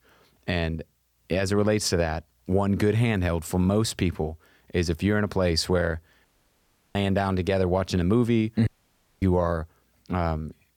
And as it relates to that, one good handheld for most people is if you're in a place where laying down together watching a movie you are um,